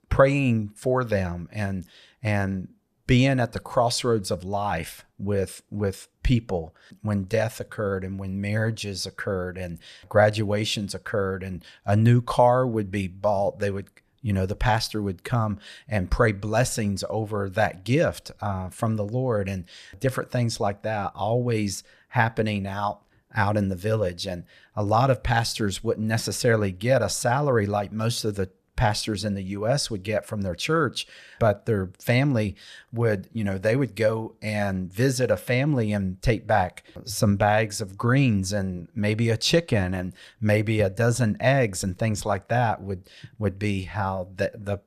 praying for them and and being at the crossroads of life with with people, when death occurred and when marriages occurred and graduations occurred and a new car would be bought. they would you know the pastor would come and pray blessings over that gift uh, from the Lord and different things like that always happening out out in the village and a lot of pastors wouldn't necessarily get a salary like most of the pastors in the us would get from their church but their family would you know they would go and visit a family and take back some bags of greens and maybe a chicken and maybe a dozen eggs and things like that would would be how the, the,